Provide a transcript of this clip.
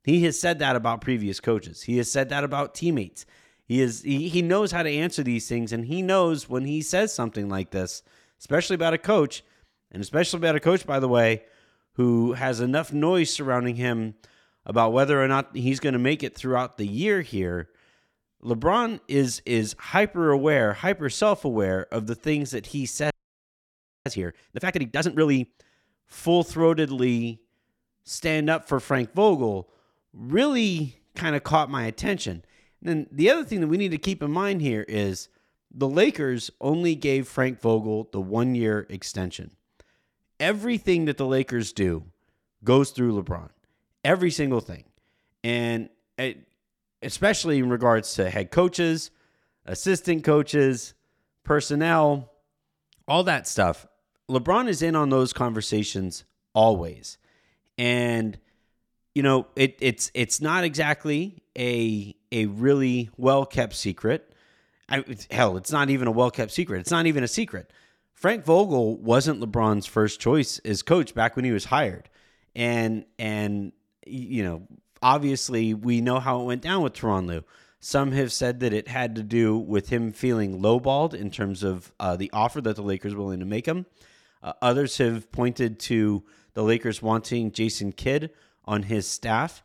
he has said that about previous coaches he has said that about teammates he is he, he knows how to answer these things and he knows when he says something like this especially about a coach and especially about a coach by the way who has enough noise surrounding him about whether or not he's going to make it throughout the year here lebron is is hyper aware hyper self aware of the things that he says here the fact that he doesn't really full-throatedly stand up for Frank Vogel really kind of caught my attention. And then the other thing that we need to keep in mind here is the Lakers only gave Frank Vogel the one-year extension. Everything that the Lakers do goes through LeBron. Every single thing. And it, especially in regards to head coaches, assistant coaches, personnel, all that stuff. LeBron is in on those conversations always, and you know it, it's it's not exactly a a really well kept secret. I, it's, hell, it's not even a well kept secret. It's not even a secret. Frank Vogel wasn't LeBron's first choice as coach back when he was hired, and and you know obviously we know how it went down with Toronto. Liu. Some have said that it had to do with him feeling lowballed in terms of uh, the offer that the Lakers were willing to make him. Uh, others have pointed to the Lakers wanting Jason Kidd on his staff,